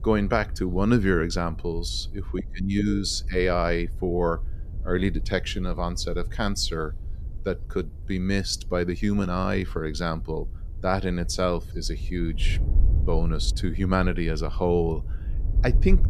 going back to one of your examples, if we can use AI for early detection of onset of cancer that could be missed by the human eye, for example, that in itself is a huge bonus to humanity as a whole. I think